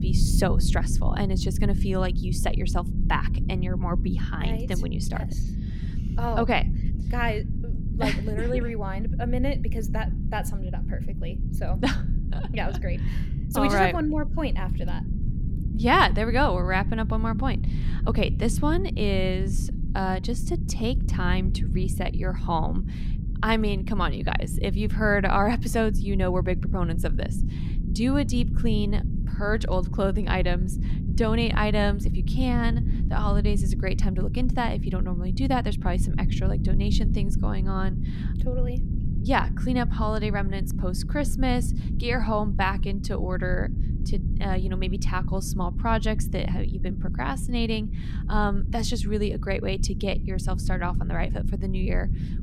be so stressful. And it's just going to feel like you set yourself back and you're more behind right. than when you start. Yes. Oh, okay. Guys, like literally rewind a minute because that that summed it up perfectly. So yeah, it was great. So we just right. have one more point after that. Yeah, there we go. We're wrapping up one more point. Okay. This one is uh just to take time to reset your home. I mean, come on, you guys. If you've heard our episodes, you know we're big proponents of this. Do a deep clean. Purge old clothing items, donate items if you can. The holidays is a great time to look into that. If you don't normally do that, there's probably some extra like donation things going on. Totally. Yeah. Clean up holiday remnants post Christmas, get your home back into order. To uh, you know, maybe tackle small projects that have you've been procrastinating. Um, that's just really a great way to get yourself started off on the right foot for the new year.